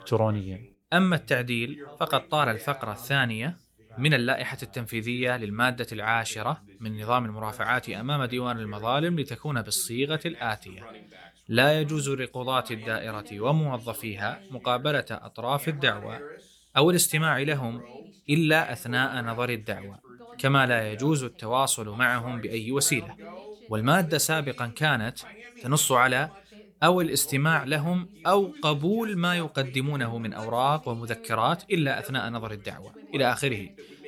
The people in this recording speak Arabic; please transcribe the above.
أما التعديل فقد طال الفقرة الثانية من اللائحة التنفيذية للمادة العاشرة من نظام المرافعات أمام ديوان المظالم لتكون بالصيغة الآتية لا يجوز لقضاة الدائرة وموظفيها مقابلة أطراف الدعوة أو الاستماع لهم الا اثناء نظر الدعوه كما لا يجوز التواصل معهم باي وسيله والماده سابقا كانت تنص على او الاستماع لهم او قبول ما يقدمونه من اوراق ومذكرات الا اثناء نظر الدعوه الى اخره